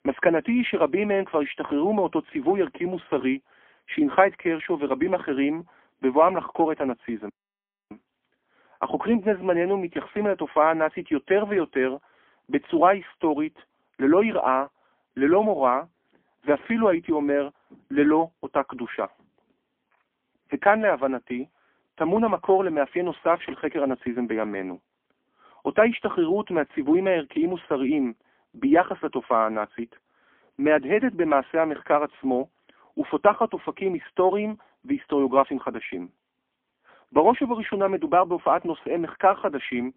מסקנתי היא שרבים מהם כבר השתחררו מאותו ציווי ערכי מוסרי, שהנחה את קרשו ורבים אחרים בבואם לחקור את הנאציזם. החוקרים בני זמננו מתייחסים אל התופעה הנאצית יותר ויותר בצורה היסטורית, ללא יראה, ללא מורא, ואפילו הייתי אומר, ללא אותה קדושה. וכאן להבנתי, טמון המקור למאפיין נוסף של חקר הנאציזם בימינו. אותה השתחררות מהציוויים הערכיים מוסריים ביחס לתופעה הנאצית, מהדהדת במעשה המחקר עצמו, ופותחת אופקים היסטוריים והיסטוריוגרפיים חדשים. בראש ובראשונה מדובר בהופעת נושאי מחקר חדשים